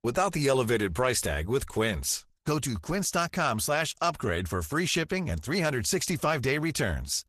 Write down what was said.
without the elevated price tag with Quince. Go to quince.com upgrade for free shipping and 365-day returns.